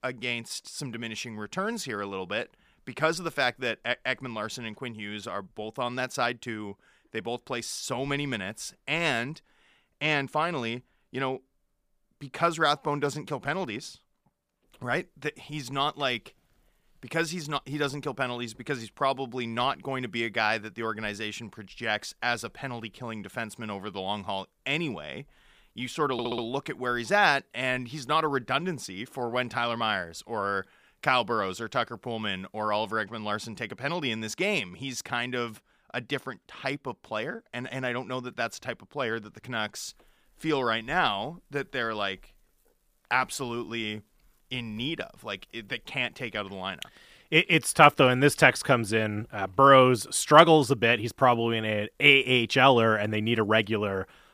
against some diminishing returns here a little bit because of the fact that Ekman-Larson and Quinn Hughes are both on that side too. They both play so many minutes, and and finally, you know, because Rathbone doesn't kill penalties, right? That he's not like. Because he's not, he doesn't kill penalties, because he's probably not going to be a guy that the organization projects as a penalty killing defenseman over the long haul anyway, you sort of look at where he's at, and he's not a redundancy for when Tyler Myers or Kyle Burrows or Tucker Pullman or Oliver Eggman Larson take a penalty in this game. He's kind of a different type of player, and, and I don't know that that's the type of player that the Canucks feel right now that they're like absolutely in need of, like it, they can't take out of the lineup. It's tough though, and this text comes in. Uh, Burroughs struggles a bit. He's probably an AHLer, and they need a regular